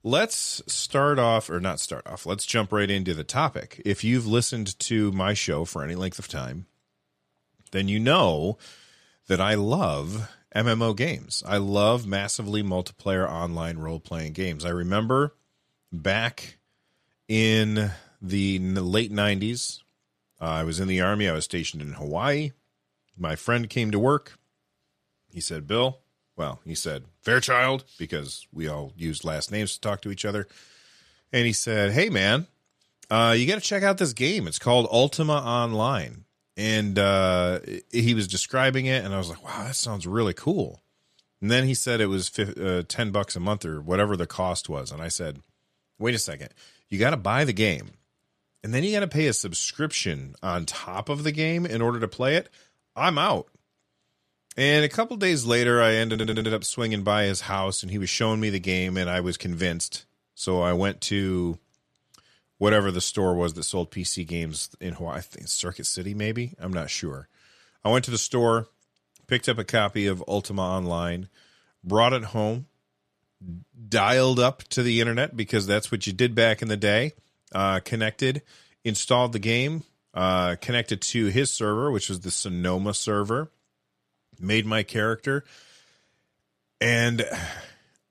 Let's start off, or not start off, let's jump right into the topic. If you've listened to my show for any length of time, then you know that I love MMO games. I love massively multiplayer online role playing games. I remember back in the late 90s, I was in the army, I was stationed in Hawaii. My friend came to work. He said, Bill well, he said, fairchild, because we all used last names to talk to each other, and he said, hey, man, uh, you gotta check out this game. it's called ultima online. and uh, he was describing it, and i was like, wow, that sounds really cool. and then he said it was f- uh, 10 bucks a month or whatever the cost was, and i said, wait a second, you gotta buy the game, and then you gotta pay a subscription on top of the game in order to play it. i'm out and a couple days later i ended up swinging by his house and he was showing me the game and i was convinced so i went to whatever the store was that sold pc games in hawaii I think circuit city maybe i'm not sure i went to the store picked up a copy of ultima online brought it home dialed up to the internet because that's what you did back in the day uh, connected installed the game uh, connected to his server which was the sonoma server Made my character, and